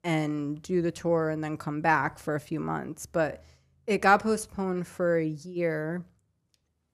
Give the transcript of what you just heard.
and do the tour and then come back for a few months, but it got postponed for a year.